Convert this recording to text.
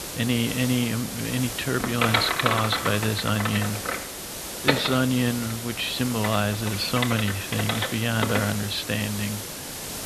any any any turbulence caused by this onion, this onion which symbolizes so many things beyond our understanding,